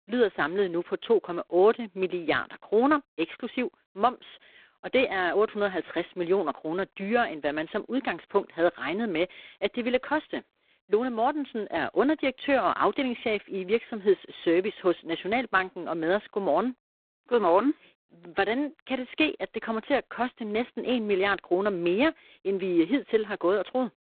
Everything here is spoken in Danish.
lyder samlet nu på 2,8 milliarder kroner, eksklusiv moms. Og det er 850 millioner kroner dyrere, end hvad man som udgangspunkt havde regnet med, at det ville koste. Lone Mortensen er underdirektør og afdelingschef i virksomhedsservice hos Nationalbanken og med os. Godmorgen. Godmorgen. Hvordan kan det ske, at det kommer til at koste næsten 1 milliard kroner mere, end vi hidtil har gået og troet?